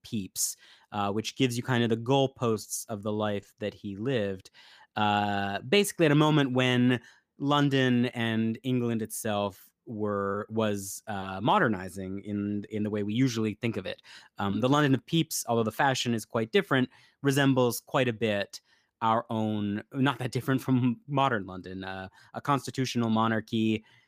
Pepys, uh, which gives you kind of the goalposts of the life that he lived. Uh, basically, at a moment when London and England itself were was uh, modernizing in in the way we usually think of it, um, the London of Pepys, although the fashion is quite different, resembles quite a bit our own, not that different from modern London. Uh, a constitutional monarchy.